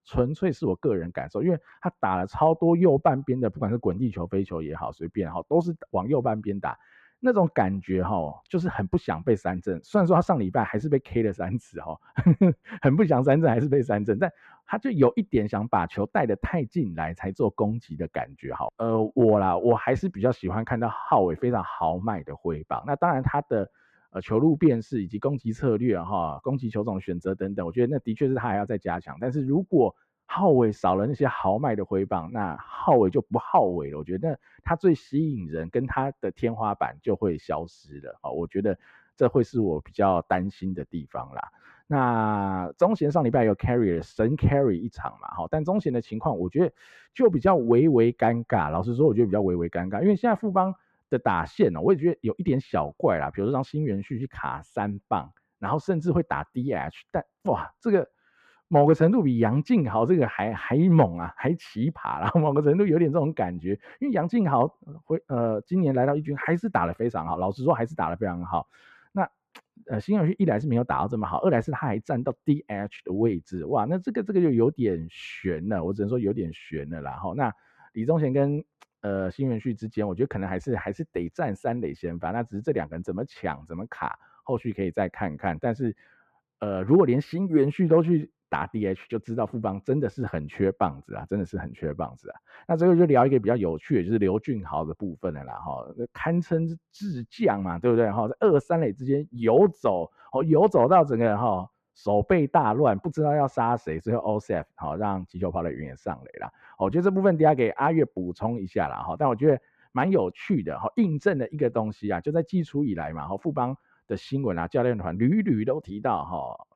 纯粹是我个人感受，因为他打了超多右半边的，不管是滚地球、飞球也好，随便哈，都是往右半边打，那种感觉哈，就是很不想被三振。虽然说他上礼拜还是被 K 了三次哈，很不想三振，还是被三振，但他就有一点想把球带得太近来才做攻击的感觉哈。呃，我啦，我还是比较喜欢看到浩伟非常豪迈的挥棒。那当然他的。呃，球路辨识以及攻击策略哈，攻击球种选择等等，我觉得那的确是他还要再加强。但是如果号尾少了那些豪迈的挥棒，那号尾就不号尾了。我觉得他最吸引人跟他的天花板就会消失了啊。我觉得这会是我比较担心的地方啦。那中弦上礼拜有 carry 了神 carry 一场嘛？好，但中弦的情况，我觉得就比较微微尴尬。老实说，我觉得比较微微尴尬，因为现在富邦。的打线哦，我也觉得有一点小怪啦。比如说让新元旭去卡三棒，然后甚至会打 DH，但哇，这个某个程度比杨静豪这个还还猛啊，还奇葩后某个程度有点这种感觉，因为杨静豪会呃,呃，今年来到一军还是打的非常好，老实说还是打的非常好。那呃，新元旭一来是没有打到这么好，二来是他还站到 DH 的位置，哇，那这个这个就有点悬了。我只能说有点悬了然后那李宗贤跟。呃，新元旭之间，我觉得可能还是还是得占三垒先发，那只是这两个人怎么抢、怎么卡，后续可以再看看。但是，呃，如果连新元旭都去打 DH，就知道富邦真的是很缺棒子啊，真的是很缺棒子啊。那最后就聊一个比较有趣的，就是刘俊豪的部分了啦，哈、哦，堪称智将嘛，对不对？哈、哦，在二三垒之间游走，哦，游走到整个哈。哦手背大乱，不知道要杀谁，最后 O C F 好让急球跑的远远上来了、哦。我觉得这部分底下给阿月补充一下了哈、哦。但我觉得蛮有趣的哈、哦，印证的一个东西啊，就在季初以来嘛，哈、哦，富邦的新闻啊，教练团屡屡都提到哈